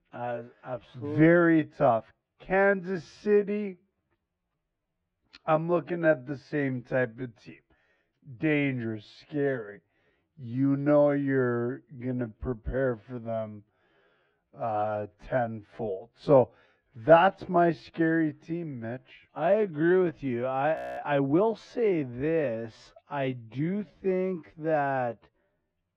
Uh, absolutely. Very tough. Kansas City. I'm looking at the same type of team. Dangerous, scary. You know you're going to prepare for them uh, tenfold. So that's my scary team, Mitch. I agree with you. I, I will say this. I do think that